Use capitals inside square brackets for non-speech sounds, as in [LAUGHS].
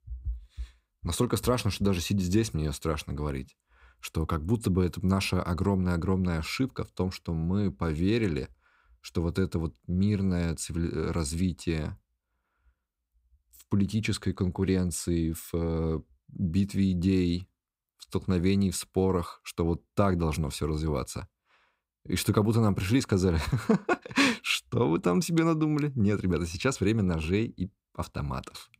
Настолько страшно, что даже сидя здесь, мне ее страшно говорить. Что как будто бы это наша огромная-огромная ошибка в том, что мы поверили, что вот это вот мирное цивили... развитие в политической конкуренции, в битве идей, столкновений в спорах, что вот так должно все развиваться, и что как будто нам пришли и сказали, [LAUGHS] что вы там себе надумали. Нет, ребята, сейчас время ножей и автоматов.